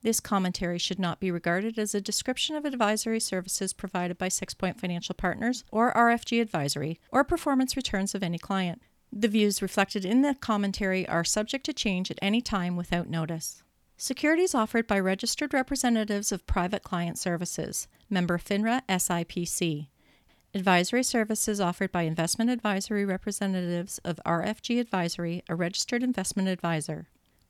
This commentary should not be regarded as a description of advisory services provided by Six Point Financial Partners or RFG Advisory or performance returns of any client. The views reflected in the commentary are subject to change at any time without notice. Securities offered by registered representatives of private client services, member FINRA SIPC. Advisory services offered by investment advisory representatives of RFG Advisory, a registered investment advisor.